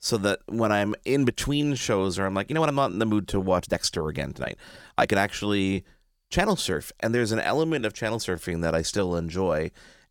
So that when I'm in between shows or I'm like, you know what, I'm not in the mood to watch Dexter again tonight, I can actually. Channel surf, and there's an element of channel surfing that I still enjoy,